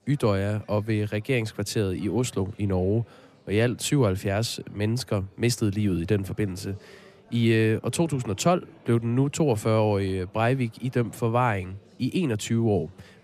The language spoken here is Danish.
Ydøjer og ved regeringskvarteret i Oslo i Norge og i alt 77 mennesker mistede livet i den forbindelse. I øh, og 2012 blev den nu 42-årige Breivik idømt forvaring i 21 år,